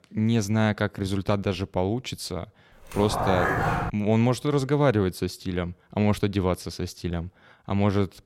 не зная, как результат даже получится, просто он может разговаривать со стилем, а может одеваться со стилем, а может